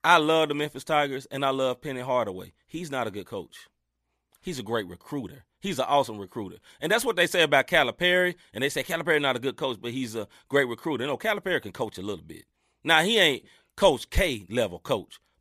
I love the Memphis Tigers and I love Penny Hardaway. He's not a good coach. He's a great recruiter. He's an awesome recruiter. And that's what they say about Calipari. And they say Calipari not a good coach but he's a great recruiter. You no, know, Calipari can coach a little bit. Now he ain't Coach K level coach,